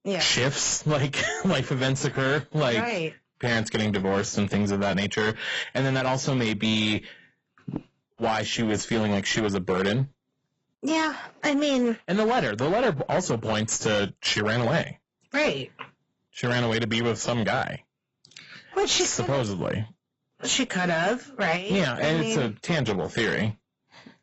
shifts like life events occur like right. parents getting divorced and things of that nature and then that also may be why she was feeling like she was a burden? Yeah, I mean, and the letter—the letter also points to she ran away, right? She ran away to be with some guy, which well, she supposedly could've, she could have, right? Yeah, and I it's mean, a tangible theory.